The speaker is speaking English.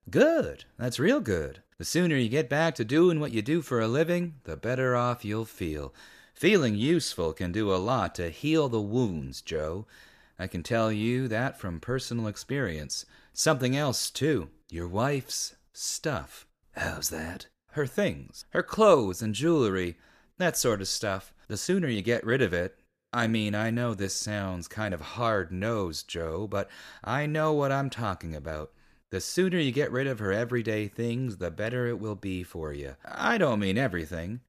Good. That's real good. The sooner you get back to doing what you do for a living, the better off you'll feel. Feeling useful can do a lot to heal the wounds, Joe. I can tell you that from personal experience. Something else, too. Your wife's stuff. How's that? Her things. Her clothes and jewelry. That sort of stuff. The sooner you get rid of it. I mean, I know this sounds kind of hard nosed, Joe, but I know what I'm talking about. The sooner you get rid of her everyday things, the better it will be for you. I don't mean everything.